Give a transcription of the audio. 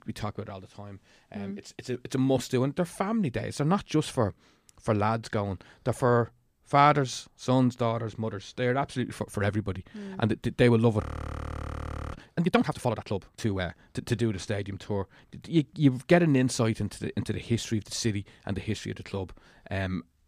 we talk about it all the time. And um, mm. it's it's a it's a must do, and they're family days. They're not just for for lads going, they're for fathers, sons, daughters, mothers. They're absolutely for, for everybody, mm. and they, they will love it. And you don't have to follow that club to uh, to, to do the stadium tour. You you get an insight into the, into the history of the city and the history of the club. Um,